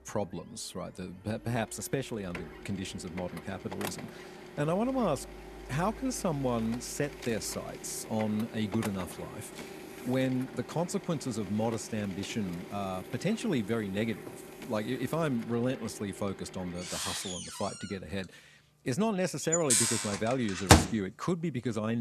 problems, right? The, perhaps especially under conditions of modern capitalism. And I want to ask, how can someone set their sights on a good enough life when the consequences of modest ambition are potentially very negative? Like if I'm relentlessly focused on the, the hustle and the fight to get ahead, it's not necessarily because my values are askew. It could be because I